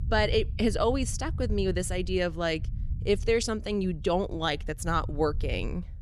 but it has always stuck with me with this idea of like if there's something you don't like that's not working